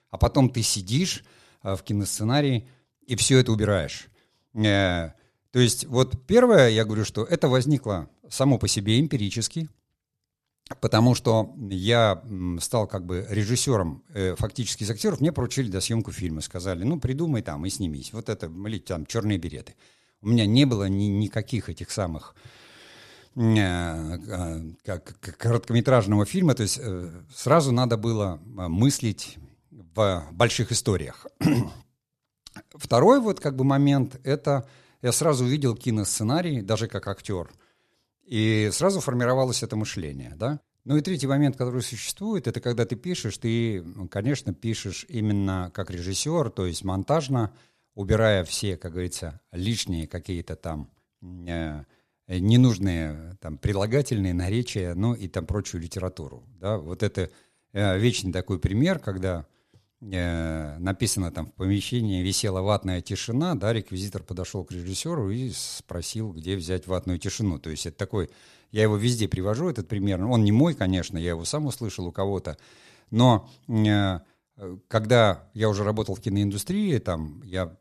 А потом ты сидишь в киносценарии и все это убираешь То есть вот первое, я говорю, что это возникло само по себе эмпирически Потому что я стал как бы режиссером фактически, из актеров, мне поручили до съемку фильма, сказали: ну придумай там и снимись. Вот это, молить, там, черные береты. У меня не было ни, никаких этих самых э, как, короткометражного фильма. То есть э, сразу надо было мыслить в больших историях. Второй, вот как бы, момент, это я сразу увидел киносценарий, даже как актер. И сразу формировалось это мышление, да. Ну и третий момент, который существует, это когда ты пишешь, ты, конечно, пишешь именно как режиссер, то есть монтажно, убирая все, как говорится, лишние какие-то там э, ненужные там прилагательные наречия, ну и там прочую литературу. Да? Вот это э, вечный такой пример, когда написано там в помещении висела ватная тишина, да, реквизитор подошел к режиссеру и спросил, где взять ватную тишину, то есть это такой, я его везде привожу, этот пример, он не мой, конечно, я его сам услышал у кого-то, но когда я уже работал в киноиндустрии, там, я